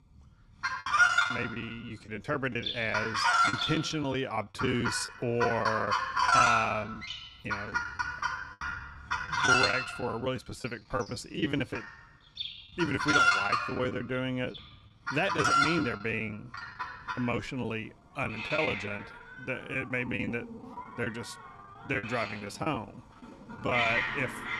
maybe you could interpret it as intentionally obtuse or, um, you know, direct for a really specific purpose. Even if it, even if we don't like the way they're doing it, that doesn't mean they're being emotionally unintelligent that it may mean that they're just they're driving this home but if